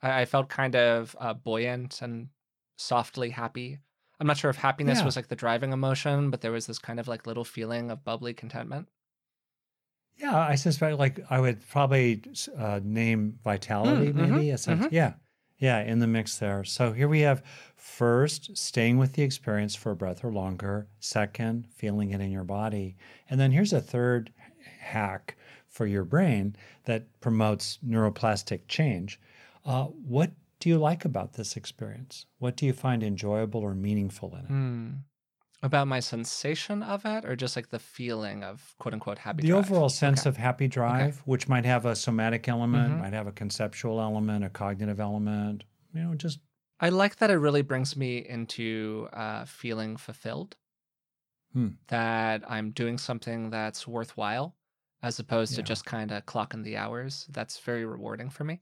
I, I felt kind of uh, buoyant and softly happy. I'm not sure if happiness yeah. was like the driving emotion, but there was this kind of like little feeling of bubbly contentment. Yeah, I suspect, like, I would probably uh, name vitality, mm, maybe. Mm-hmm, mm-hmm. Yeah. Yeah, in the mix there. So here we have first, staying with the experience for a breath or longer. Second, feeling it in your body. And then here's a third hack for your brain that promotes neuroplastic change. Uh, what do you like about this experience? What do you find enjoyable or meaningful in it? Mm. About my sensation of it, or just like the feeling of quote unquote happy the drive? The overall sense okay. of happy drive, okay. which might have a somatic element, mm-hmm. might have a conceptual element, a cognitive element. You know, just I like that it really brings me into uh, feeling fulfilled, hmm. that I'm doing something that's worthwhile as opposed yeah. to just kind of clocking the hours. That's very rewarding for me.